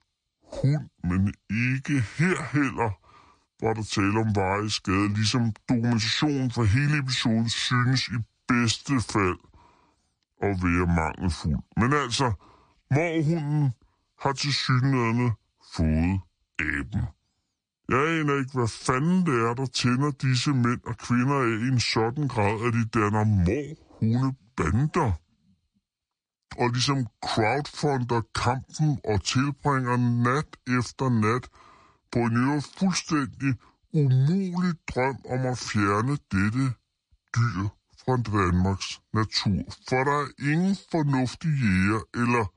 hund, men ikke her heller var der tale om veje skade, ligesom dokumentationen for hele episoden synes i bedste fald at være mangelfuld. Men altså, morhunden har til fået aben. Jeg aner ikke, hvad fanden det er, der tænder disse mænd og kvinder af i en sådan grad, at de danner bander. Og ligesom crowdfunder kampen og tilbringer nat efter nat på en jo fuldstændig umulig drøm om at fjerne dette dyr fra Danmarks natur. For der er ingen fornuftige jæger eller